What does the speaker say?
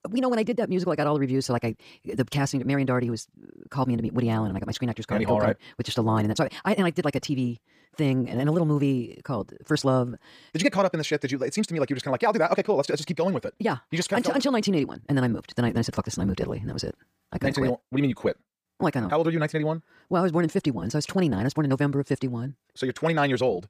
We you know when I did that musical, I got all the reviews. So, like, I, the casting, Marion Doherty, who was called me in to meet Woody Allen, and I got my screen actors Andy card, Hall, card right? with just a line and that. So, I, I and I did like a TV thing and, and a little movie called First Love. Did you get caught up in this shit? Did you? It seems to me like you were just kind of like, yeah, I'll do that. Okay, cool. Let's do, let's just keep going with it. Yeah. You just kinda until felt like- until 1981, and then I moved. Then I then I said, fuck this, and I moved to Italy, and that was it i can't what do you mean you quit well i kind of how old are you in 1981 well i was born in 51 so i was 29 i was born in november of 51 so you're 29 years old